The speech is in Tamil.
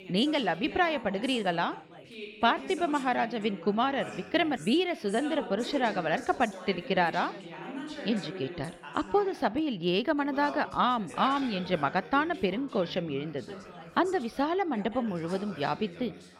நீங்கள் அபிப்பிராயப்படுகிறீர்களா பார்த்திப மகாராஜாவின் குமாரர் வளர்க்கப்பட்டிருக்கிறாரா என்று கேட்டார் அப்போது சபையில் ஏகமனதாக ஆம் ஆம் என்ற மகத்தான பெருங்கோஷம் எழுந்தது அந்த விசால மண்டபம் முழுவதும் வியாபித்து